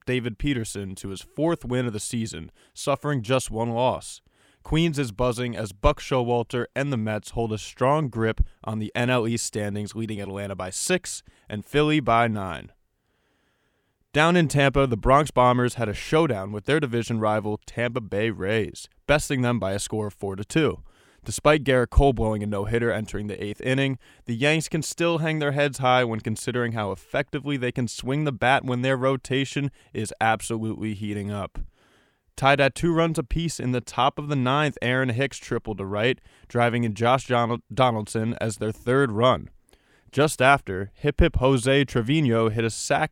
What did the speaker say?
David Peterson to his fourth win of the season, suffering just one loss. Queens is buzzing as Buck Showalter and the Mets hold a strong grip on the NLE standings, leading Atlanta by 6 and Philly by 9. Down in Tampa, the Bronx Bombers had a showdown with their division rival Tampa Bay Rays, besting them by a score of 4 to 2. Despite Garrett Cole blowing a no hitter entering the 8th inning, the Yanks can still hang their heads high when considering how effectively they can swing the bat when their rotation is absolutely heating up. Tied at two runs apiece in the top of the ninth, Aaron Hicks tripled to right, driving in Josh Donaldson as their third run. Just after, hip hip Jose Trevino hit a sack